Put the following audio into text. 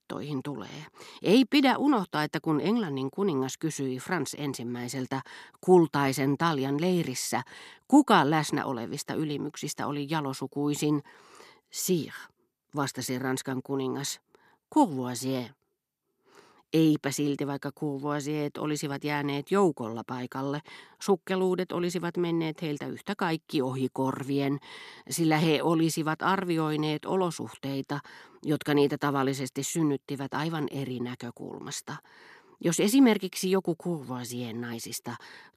tulee. Ei pidä unohtaa, että kun englannin kuningas kysyi Frans ensimmäiseltä kultaisen taljan leirissä, kuka läsnä olevista ylimyksistä oli jalosukuisin, Sir, vastasi ranskan kuningas, kurvoasieet. Eipä silti vaikka kuuvoasieet olisivat jääneet joukolla paikalle, sukkeluudet olisivat menneet heiltä yhtä kaikki ohi korvien, sillä he olisivat arvioineet olosuhteita, jotka niitä tavallisesti synnyttivät aivan eri näkökulmasta. Jos esimerkiksi joku kuuvoasien naisista